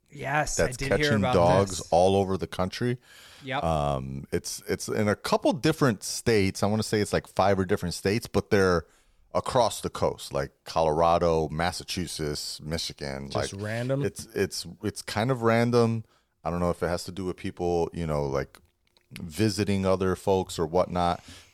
Yes, that's I did catching hear about dogs this. all over the country. Yep. Um, it's it's in a couple different states. I want to say it's like five or different states, but they're across the coast, like Colorado, Massachusetts, Michigan. Just like random. It's it's it's kind of random. I don't know if it has to do with people. You know, like. Visiting other folks or whatnot.